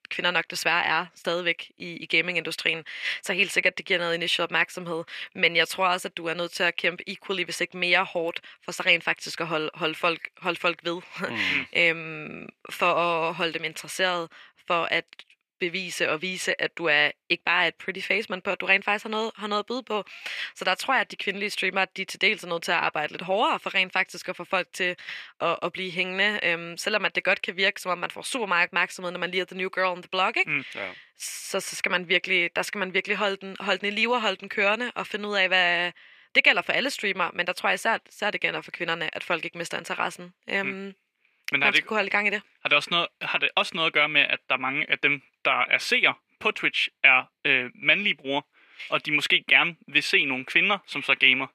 kvinder nok desværre er stadigvæk i, i gamingindustrien. Så helt sikkert, det giver noget initial opmærksomhed. Men jeg tror også, at du er nødt til at kæmpe equally, hvis ikke mere hårdt, for så rent faktisk at holde, holde, folk, holde folk ved. mm-hmm. øhm, for at holde dem interesseret, for at bevise og vise, at du er ikke bare et pretty face, men på, at du rent faktisk har noget, har noget at byde på. Så der tror jeg, at de kvindelige streamer, de til dels er nødt til at arbejde lidt hårdere for rent faktisk at få folk til at, at blive hængende. Øhm, selvom at det godt kan virke, som om man får super meget opmærksomhed, når man lige the new girl on the blog, mm. yeah. så, så, skal man virkelig, der skal man virkelig holde den, holde den i live og holde den kørende og finde ud af, hvad det gælder for alle streamere, men der tror jeg særligt at det gælder for kvinderne, at folk ikke mister interessen. Øhm, mm. Men skal har det, kunne holde det gang i det. Har det, også noget, har det også noget at gøre med at der er mange af dem der er seere på Twitch er øh, mandlige brødre og de måske gerne vil se nogle kvinder som så gamer.